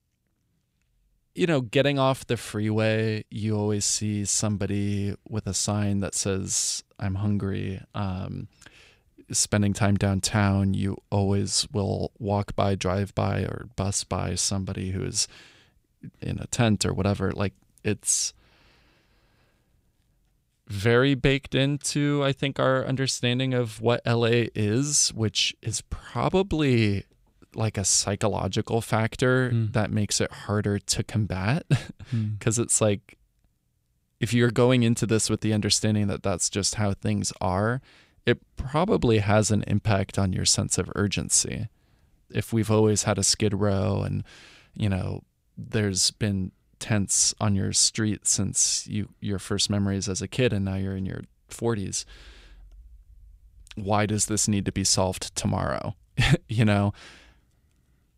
you know, getting off the freeway, you always see somebody with a sign that says, I'm hungry. Um, spending time downtown, you always will walk by, drive by, or bus by somebody who's in a tent or whatever. Like, it's very baked into, I think, our understanding of what LA is, which is probably. Like a psychological factor mm. that makes it harder to combat, because mm. it's like if you're going into this with the understanding that that's just how things are, it probably has an impact on your sense of urgency. If we've always had a skid row, and you know, there's been tents on your street since you your first memories as a kid, and now you're in your forties, why does this need to be solved tomorrow? you know.